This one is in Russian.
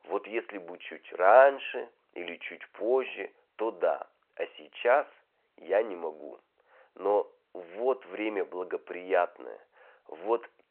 Вот если бы чуть раньше или чуть позже, то да, а сейчас я не могу. Но вот время благоприятное, вот